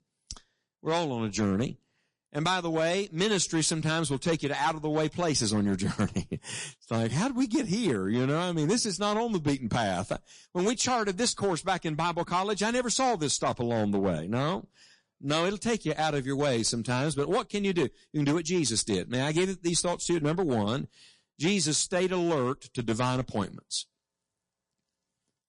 We're all on a journey. And by the way, ministry sometimes will take you to out of the way places on your journey. it's like, how did we get here? You know, I mean, this is not on the beaten path. When we charted this course back in Bible college, I never saw this stop along the way. No, no, it'll take you out of your way sometimes, but what can you do? You can do what Jesus did. Now, I gave these thoughts to you. Number one, Jesus stayed alert to divine appointments.